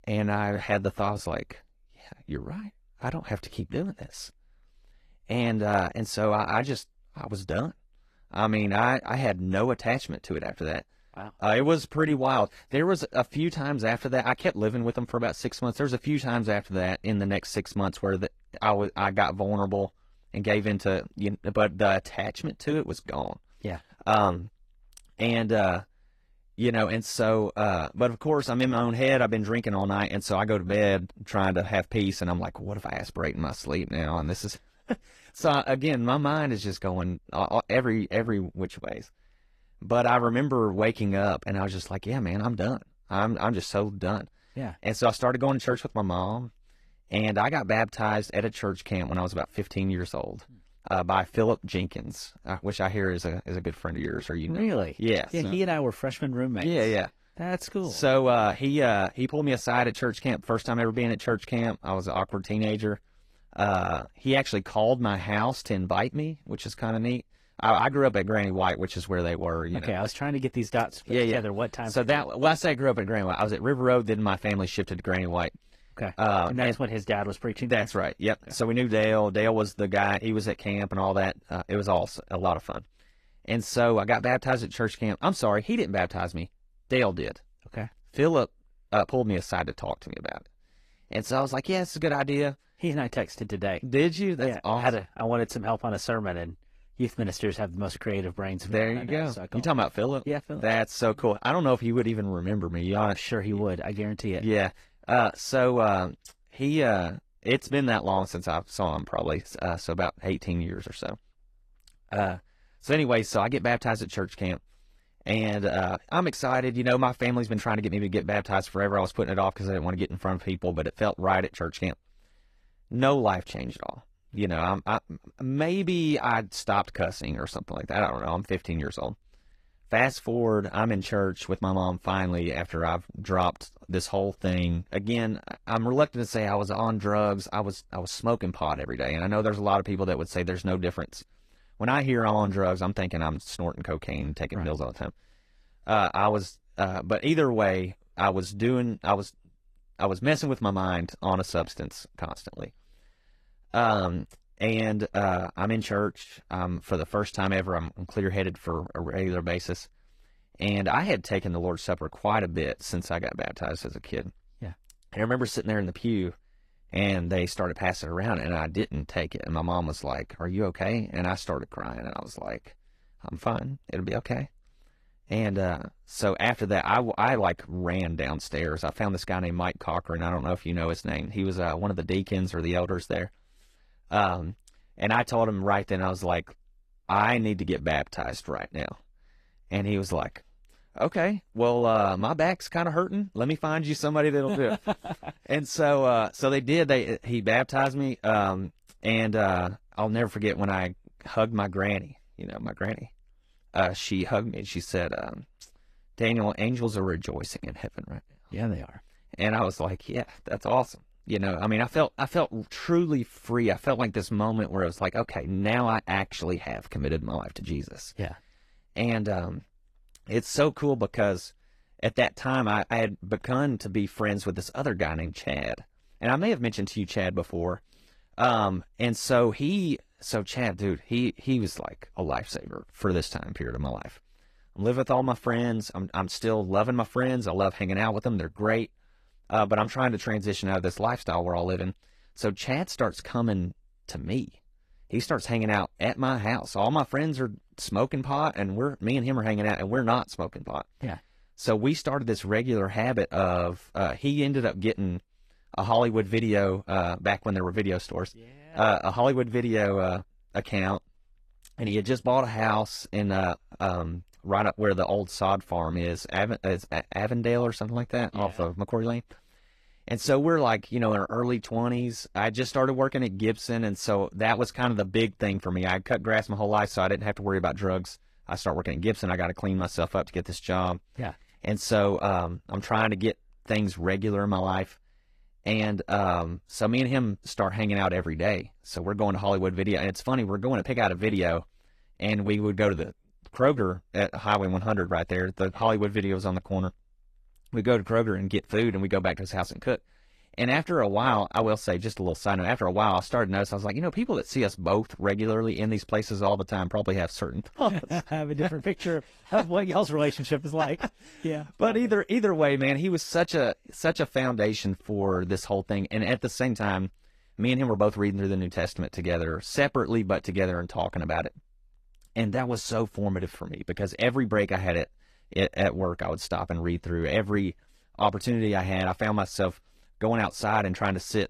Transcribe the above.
And I had the thoughts like, yeah, you're right. I don't have to keep doing this. And, uh, and so I, I just, I was done. I mean, I, I had no attachment to it after that. Wow. Uh, it was pretty wild. There was a few times after that. I kept living with them for about six months. There was a few times after that in the next six months where the, I was, I got vulnerable and gave into, you. Know, but the attachment to it was gone. Yeah. Um, and, uh, you know, and so, uh, but of course, I'm in my own head. I've been drinking all night, and so I go to bed trying to have peace. And I'm like, "What if I aspirate in my sleep now?" And this is so. Again, my mind is just going all, every every which ways. But I remember waking up, and I was just like, "Yeah, man, I'm done. I'm I'm just so done." Yeah. And so I started going to church with my mom, and I got baptized at a church camp when I was about 15 years old. Mm-hmm. Uh, by Philip Jenkins, which I hear is a is a good friend of yours, or you know. really, yeah, so. yeah. He and I were freshman roommates. Yeah, yeah, that's cool. So uh, he uh, he pulled me aside at church camp, first time ever being at church camp. I was an awkward teenager. Uh, he actually called my house to invite me, which is kind of neat. I, I grew up at Granny White, which is where they were. You okay, know. I was trying to get these dots put yeah, together. Yeah. What time? So period. that well, I say I grew up at Granny White. I was at River Road, then my family shifted to Granny White. Okay. Uh, and that's and, when his dad was preaching. That's there. right. Yep. Okay. So we knew Dale. Dale was the guy. He was at camp and all that. Uh, it was all a lot of fun. And so I got baptized at church camp. I'm sorry, he didn't baptize me. Dale did. Okay. Philip uh, pulled me aside to talk to me about it. And so I was like, "Yeah, it's a good idea." He and I texted today. Did you? That's yeah. awesome. I, had a, I wanted some help on a sermon, and youth ministers have the most creative brains. There you go. So you talking about Philip? Yeah. Philip. That's so cool. Yeah. I don't know if he would even remember me. Yeah. Sure, he yeah. would. I guarantee it. Yeah. Uh, so uh, he uh, it's been that long since I saw him, probably uh, so about eighteen years or so. Uh, so anyway, so I get baptized at church camp, and uh, I'm excited. You know, my family's been trying to get me to get baptized forever. I was putting it off because I didn't want to get in front of people, but it felt right at church camp. No life change at all. You know, I'm, i maybe I'd stopped cussing or something like that. I don't know. I'm 15 years old. Fast forward. I'm in church with my mom. Finally, after I've dropped this whole thing again, I'm reluctant to say I was on drugs. I was I was smoking pot every day. And I know there's a lot of people that would say there's no difference. When I hear I'm on drugs, I'm thinking I'm snorting cocaine and taking right. pills all the time. Uh, I was, uh, but either way, I was doing. I was, I was messing with my mind on a substance constantly. Um. And uh, I'm in church um, for the first time ever. I'm clear-headed for a regular basis. And I had taken the Lord's Supper quite a bit since I got baptized as a kid. Yeah. And I remember sitting there in the pew, and they started passing it around, and I didn't take it. And my mom was like, are you okay? And I started crying, and I was like, I'm fine. It'll be okay. And uh, so after that, I, I, like, ran downstairs. I found this guy named Mike Cochran. I don't know if you know his name. He was uh, one of the deacons or the elders there. Um, and I told him right then I was like, I need to get baptized right now, and he was like, Okay, well, uh, my back's kind of hurting. Let me find you somebody that'll do it. and so, uh, so they did. They he baptized me. Um, and uh, I'll never forget when I hugged my granny. You know, my granny. Uh, she hugged me and she said, um, Daniel, angels are rejoicing in heaven right now." Yeah, they are. And I was like, Yeah, that's awesome you know i mean i felt i felt truly free i felt like this moment where I was like okay now i actually have committed my life to jesus yeah and um, it's so cool because at that time I, I had begun to be friends with this other guy named chad and i may have mentioned to you chad before um, and so he so chad dude he he was like a lifesaver for this time period of my life i live with all my friends I'm, I'm still loving my friends i love hanging out with them they're great uh, but I'm trying to transition out of this lifestyle we're all living so Chad starts coming to me he starts hanging out at my house all my friends are smoking pot and we're me and him are hanging out and we're not smoking pot yeah so we started this regular habit of uh, he ended up getting a Hollywood video uh, back when there were video stores yeah uh, a Hollywood video uh, account and he had just bought a house in uh um right up where the old sod farm is, Av- Avondale or something like that, yeah. off of McCordy Lane. And so we're like, you know, in our early 20s. I just started working at Gibson. And so that was kind of the big thing for me. I cut grass my whole life, so I didn't have to worry about drugs. I start working at Gibson, I got to clean myself up to get this job. Yeah. And so um, I'm trying to get things regular in my life. And um, so me and him start hanging out every day. So we're going to Hollywood video. And it's funny, we're going to pick out a video and we would go to the, Kroger at Highway 100, right there. The Hollywood videos on the corner. We go to Kroger and get food, and we go back to his house and cook. And after a while, I will say, just a little side note. After a while, I started to notice. I was like, you know, people that see us both regularly in these places all the time probably have certain thoughts. I have a different picture of what y'all's relationship is like. Yeah. But probably. either either way, man, he was such a such a foundation for this whole thing. And at the same time, me and him were both reading through the New Testament together, separately but together, and talking about it. And that was so formative for me because every break I had at, at work, I would stop and read through every opportunity I had. I found myself going outside and trying to sit,